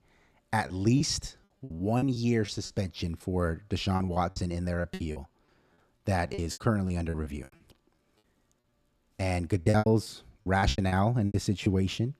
at least 1-year suspension for Deshaun Watson in their appeal. That is currently under review. And Goodell's rationale in this situation